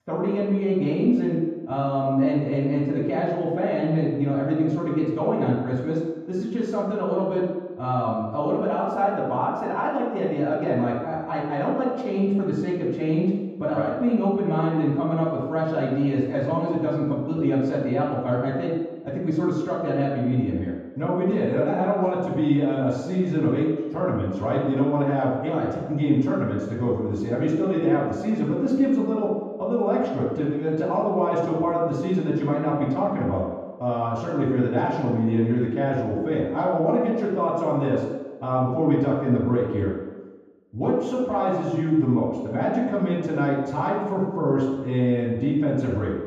thirty NBA games, and um, and and and to the casual fan, you know, everything sort of gets going on Christmas. This is just something a little bit. Um, a little bit outside the box, and I like the idea. Again, like I, I don't like change for the sake of change, but I right. like being open-minded and coming up with fresh ideas, as long as it doesn't completely upset the apple cart. And I think, I think we sort of struck that happy medium here. No, we did. And I don't want it to be a season of eight tournaments, right? You don't want to have eight right. 10 ten-game tournaments to go through the season. I mean, you still need to have the season, but this gives a little, a little extra to, to otherwise to a part of the season that you might not be talking about. Uh, certainly, if you're the national media and you're the casual fan, I, I want to get your thoughts on this uh, before we duck in the break here. What surprises you the most? The Magic come in tonight tied for first in defensive rating.